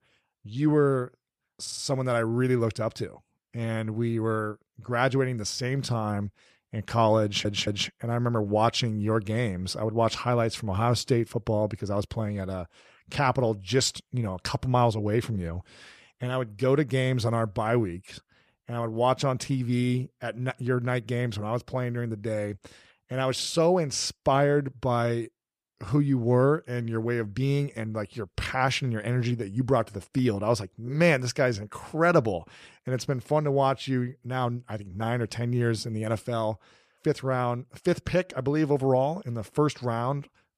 you were... Someone that I really looked up to, and we were graduating the same time in college. And I remember watching your games. I would watch highlights from Ohio State football because I was playing at a capital just you know a couple miles away from you. And I would go to games on our bye week, and I would watch on TV at n- your night games when I was playing during the day. And I was so inspired by. Who you were and your way of being, and like your passion and your energy that you brought to the field. I was like, man, this guy's incredible, and it's been fun to watch you. Now I think nine or ten years in the NFL, fifth round, fifth pick, I believe overall in the first round